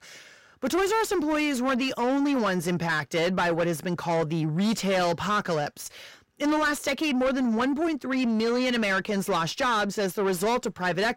But Toys R Us employees weren't the only ones impacted by what has been called the retail apocalypse. In the last decade, more than 1.3 million Americans lost jobs as the result of private